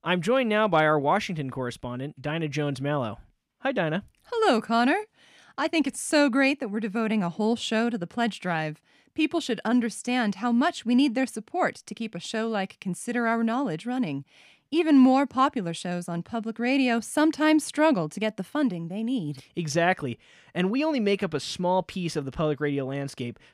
I'm joined now by our Washington correspondent, Dinah Jones Mallow. Hi, Dinah. Hello, Connor. I think it's so great that we're devoting a whole show to the pledge drive. People should understand how much we need their support to keep a show like Consider Our Knowledge running. Even more popular shows on public radio sometimes struggle to get the funding they need. Exactly. And we only make up a small piece of the public radio landscape,